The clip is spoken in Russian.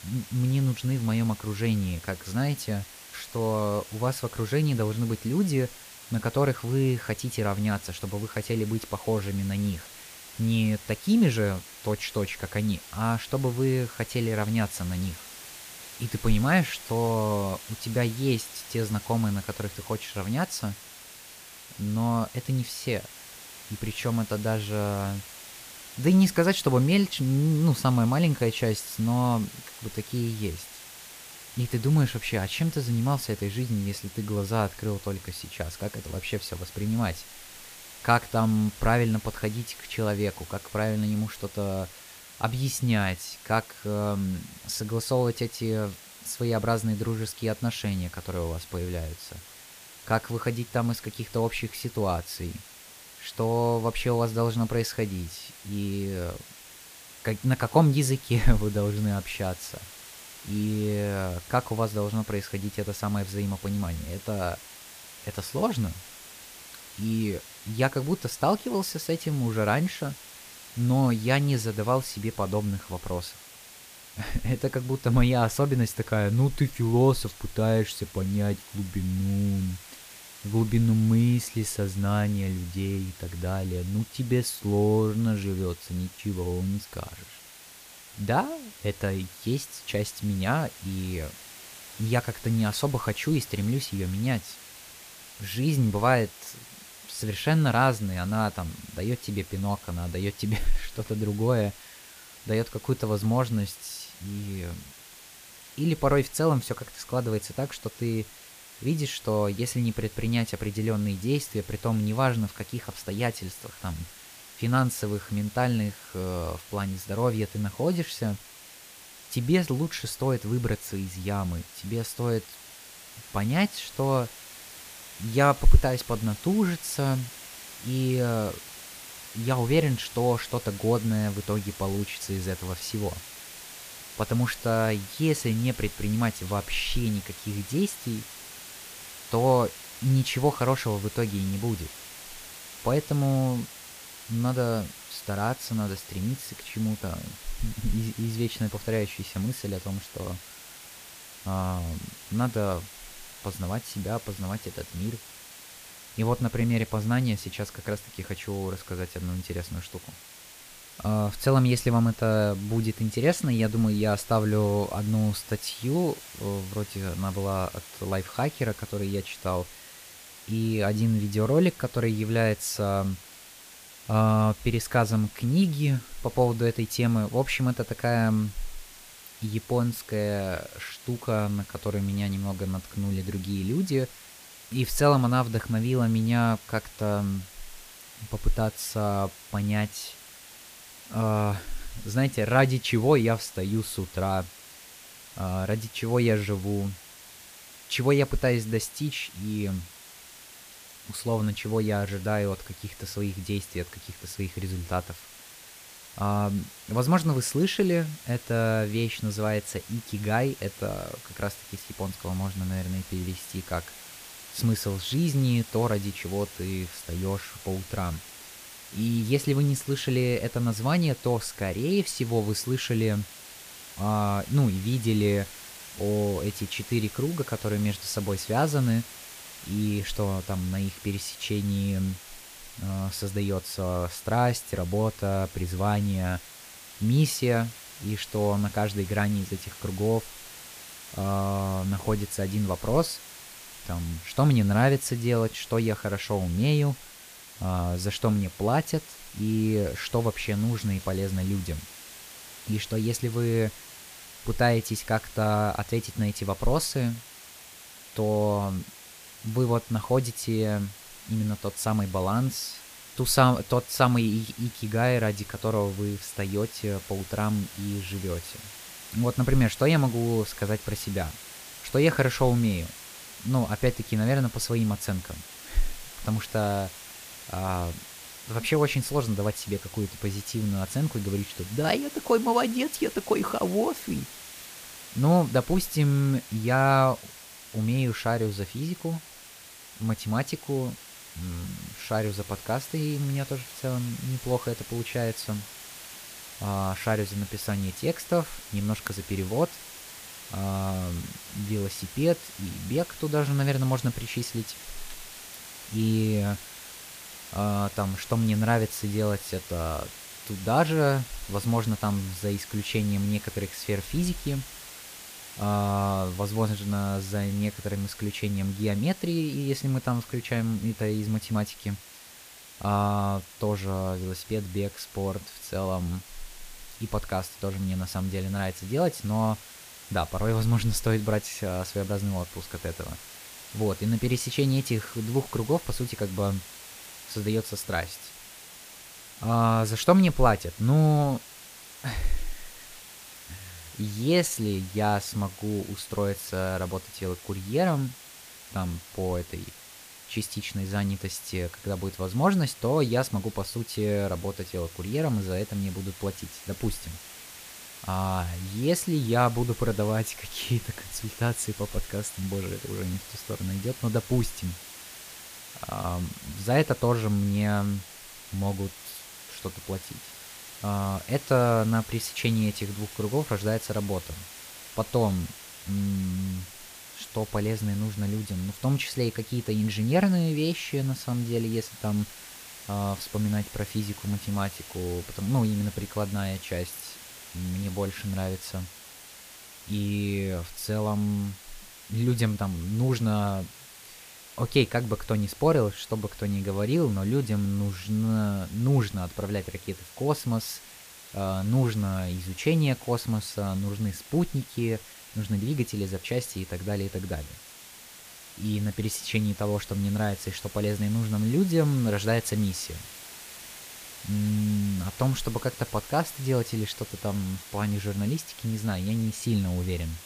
мне нужны в моем окружении, как знаете, что у вас в окружении должны быть люди, на которых вы хотите равняться, чтобы вы хотели быть похожими на них, не такими же точь-точь, как они, а чтобы вы хотели равняться на них. И ты понимаешь, что у тебя есть те знакомые, на которых ты хочешь равняться, но это не все. И причем это даже, да и не сказать, чтобы мельч, ну самая маленькая часть, но как бы такие есть. И ты думаешь вообще, а чем ты занимался этой жизнью, если ты глаза открыл только сейчас? Как это вообще все воспринимать? Как там правильно подходить к человеку? Как правильно ему что-то? объяснять, как э, согласовывать эти своеобразные дружеские отношения, которые у вас появляются, как выходить там из каких-то общих ситуаций, что вообще у вас должно происходить, и как, на каком языке вы должны общаться, и как у вас должно происходить это самое взаимопонимание. Это, это сложно. И я как будто сталкивался с этим уже раньше но я не задавал себе подобных вопросов. Это как будто моя особенность такая, ну ты философ, пытаешься понять глубину, глубину мысли, сознания людей и так далее. Ну тебе сложно живется, ничего не скажешь. Да, это есть часть меня, и я как-то не особо хочу и стремлюсь ее менять. Жизнь бывает совершенно разные. Она там дает тебе пинок, она дает тебе что-то другое, дает какую-то возможность. И... Или порой в целом все как-то складывается так, что ты видишь, что если не предпринять определенные действия, при том неважно в каких обстоятельствах, там финансовых, ментальных, в плане здоровья ты находишься, тебе лучше стоит выбраться из ямы, тебе стоит понять, что я попытаюсь поднатужиться, и я уверен, что что-то годное в итоге получится из этого всего. Потому что если не предпринимать вообще никаких действий, то и ничего хорошего в итоге и не будет. Поэтому надо стараться, надо стремиться к чему-то. Извечная повторяющаяся мысль о том, что надо познавать себя, познавать этот мир. И вот на примере познания сейчас как раз-таки хочу рассказать одну интересную штуку. В целом, если вам это будет интересно, я думаю, я оставлю одну статью, вроде она была от лайфхакера, который я читал, и один видеоролик, который является пересказом книги по поводу этой темы. В общем, это такая Японская штука, на которую меня немного наткнули другие люди. И в целом она вдохновила меня как-то попытаться понять, знаете, ради чего я встаю с утра, ради чего я живу, чего я пытаюсь достичь и условно чего я ожидаю от каких-то своих действий, от каких-то своих результатов. Uh, возможно, вы слышали, эта вещь называется икигай, это как раз-таки с японского можно, наверное, перевести как смысл жизни, то ради чего ты встаешь по утрам. И если вы не слышали это название, то, скорее всего, вы слышали, uh, ну, и видели о uh, эти четыре круга, которые между собой связаны, и что там на их пересечении... Создается страсть, работа, призвание, миссия, и что на каждой грани из этих кругов э, находится один вопрос: там, что мне нравится делать, что я хорошо умею, э, за что мне платят, и что вообще нужно и полезно людям. И что, если вы пытаетесь как-то ответить на эти вопросы, то вы вот находите именно тот самый баланс, ту сам, тот самый икигай, ради которого вы встаете по утрам и живете. Вот, например, что я могу сказать про себя? Что я хорошо умею? Ну, опять-таки, наверное, по своим оценкам. Потому что э, вообще очень сложно давать себе какую-то позитивную оценку и говорить, что «Да, я такой молодец, я такой хавосый». Ну, допустим, я умею шарю за физику, математику, шарю за подкасты и у меня тоже в целом неплохо это получается шарю за написание текстов немножко за перевод велосипед и бег туда же наверное можно причислить и там что мне нравится делать это туда же возможно там за исключением некоторых сфер физики Uh, возможно, за некоторым исключением геометрии, если мы там включаем это из математики. Uh, тоже велосипед, бег, спорт в целом. И подкасты тоже мне на самом деле нравится делать. Но да, порой, возможно, стоит брать uh, своеобразный отпуск от этого. Вот. И на пересечении этих двух кругов, по сути, как бы создается страсть. Uh, за что мне платят? Ну... Если я смогу устроиться, работать курьером там по этой частичной занятости, когда будет возможность, то я смогу, по сути, работать курьером и за это мне будут платить. Допустим, если я буду продавать какие-то консультации по подкастам, боже, это уже не в ту сторону идет, но допустим, за это тоже мне могут что-то платить. Uh, это на пресечении этих двух кругов рождается работа. Потом, м- что полезно и нужно людям. Ну, в том числе и какие-то инженерные вещи, на самом деле, если там uh, вспоминать про физику, математику. Потом, ну, именно прикладная часть мне больше нравится. И в целом людям там нужно... Окей, okay, как бы кто ни спорил, что бы кто ни говорил, но людям нужно, нужно отправлять ракеты в космос, нужно изучение космоса, нужны спутники, нужны двигатели запчасти и так далее, и так далее. И на пересечении того, что мне нравится и что полезно и нужным людям, рождается миссия. О том, чтобы как-то подкасты делать или что-то там в плане журналистики, не знаю, я не сильно уверен.